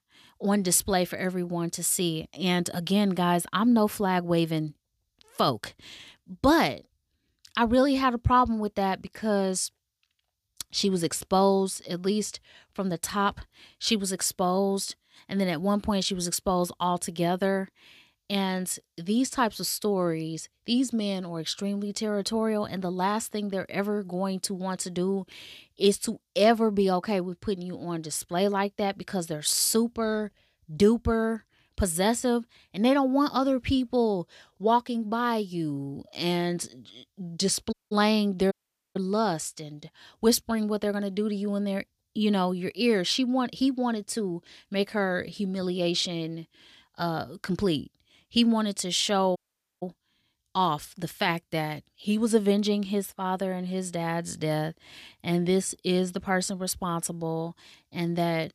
on display for everyone to see. And again, guys, I'm no flag waving folk, but. I really had a problem with that because she was exposed, at least from the top, she was exposed. And then at one point, she was exposed altogether. And these types of stories, these men are extremely territorial. And the last thing they're ever going to want to do is to ever be okay with putting you on display like that because they're super duper possessive and they don't want other people walking by you and displaying their lust and whispering what they're going to do to you in their you know your ear. She want he wanted to make her humiliation uh complete. He wanted to show off the fact that he was avenging his father and his dad's death and this is the person responsible and that